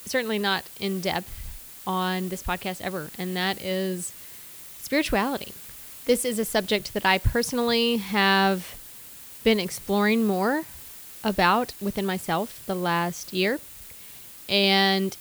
certainly not in depth on this podcast ever. And that is spirituality. This is a subject that I personally have. Been exploring more about within myself the last year. And